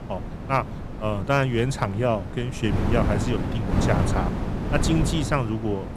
哦，那呃，当然原厂药跟学名药还是有一定的价差。那经济上如果